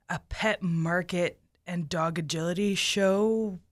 a pet market. And dog agility show